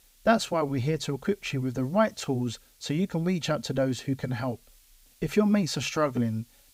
That's why we're here to equip you with the right tools so you can reach out to those who can help. If your mates are struggling,